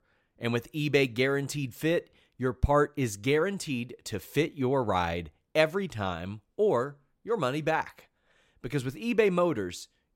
And with eBay Guaranteed Fit, your part is guaranteed to fit your ride every time or your money back. Because with eBay Motors,